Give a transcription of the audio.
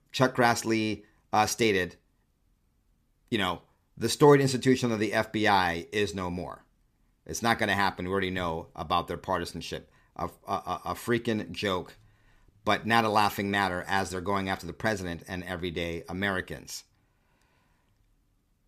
Chuck Grassley uh, stated, you know, the storied institution of the FBI is no more. It's not going to happen. We already know about their partisanship. A, a, a freaking joke, but not a laughing matter as they're going after the president and everyday Americans.